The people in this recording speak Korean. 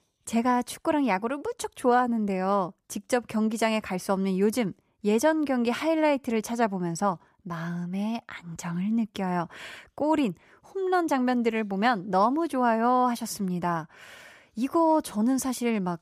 제가 축구랑 야구를 무척 좋아하는데요. 직접 경기장에 갈수 없는 요즘 예전 경기 하이라이트를 찾아보면서 마음의 안정을 느껴요. 골인, 홈런 장면들을 보면 너무 좋아요 하셨습니다. 이거 저는 사실